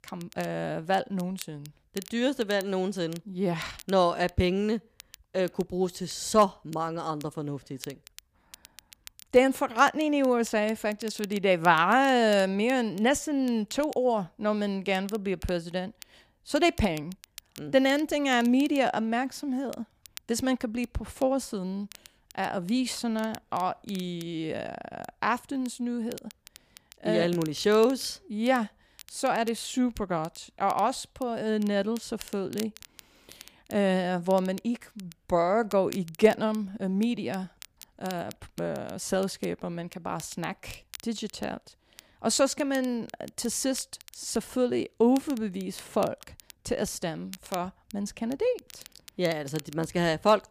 kamp- uh, valg nogensinde. Det dyreste valg nogensinde, yeah. når at pengene uh, kunne bruges til så mange andre fornuftige ting. Det er en forretning i USA faktisk, fordi det varer uh, næsten to år, når man gerne vil blive president Så det er penge. Mm. Den anden ting er media og opmærksomhed. Hvis man kan blive på forsiden af aviserne og i uh, aftenens nyhed. Uh, I alle mulige shows. Ja, yeah, så er det super godt. Og også på uh, nettet selvfølgelig, uh, hvor man ikke bør gå igennem uh, medier og uh, uh, selskaber. Man kan bare snakke digitalt. Og så skal man til sidst selvfølgelig overbevise folk til at stemme for, mens kandidat. Ja, altså man skal have folk